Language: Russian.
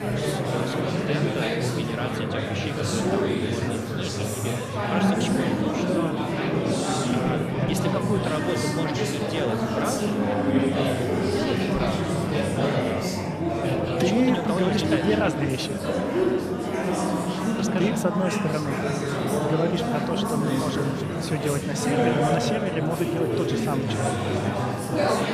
с, с фронтенда по генерации тех вещей, которые там можно не генерировать. Я просто к чему веду, что а, если какую-то работу можно не делать в браузере, так, может быть, ее не делать в браузере. А ты ни у кого говоришь про две такое. разные вещи. Расскажи. Ты, с одной стороны, говоришь про то, что мы можем все делать на сервере, но на сервере может делать тот же самый человек, который делает браузеры.